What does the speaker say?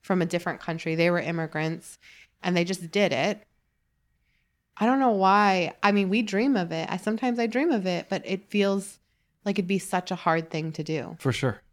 from a different country. They were immigrants, and they just did it. I don't know why. I mean, we dream of it. I sometimes I dream of it, but it feels like it'd be such a hard thing to do. For sure.